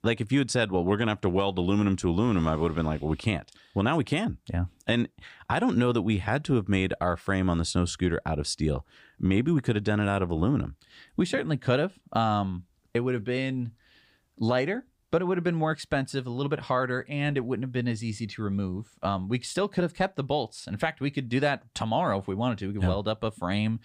like, if you had said, well, we're going to have to weld aluminum to aluminum, I would have been like, well, we can't. Well, now we can. Yeah. And I don't know that we had to have made our frame on the snow scooter out of steel. Maybe we could have done it out of aluminum. We certainly could have. Um, it would have been lighter. But it would have been more expensive, a little bit harder, and it wouldn't have been as easy to remove. Um, we still could have kept the bolts. In fact, we could do that tomorrow if we wanted to. We could yeah. weld up a frame